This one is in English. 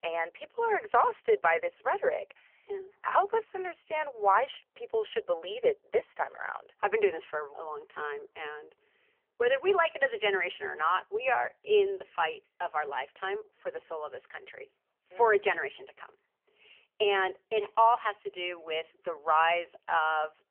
And people are exhausted by this rhetoric. Yeah. Help us understand why sh- people should believe it this time around. I've been doing this for a long time. And whether we like it as a generation or not, we are in the fight of our lifetime for the soul of this country for mm. a generation to come. And it all has to do with the rise of